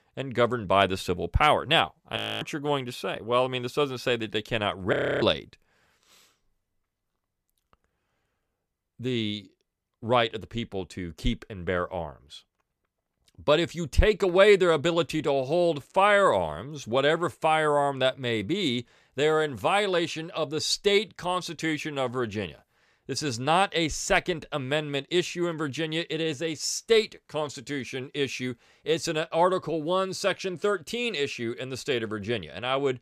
and governed by the civil power now i what you're going to say well i mean this doesn't say that they cannot regulate the right of the people to keep and bear arms but if you take away their ability to hold firearms whatever firearm that may be they're in violation of the state constitution of Virginia. This is not a second amendment issue in Virginia. It is a state constitution issue. It's an Article 1, Section 13 issue in the state of Virginia. And I would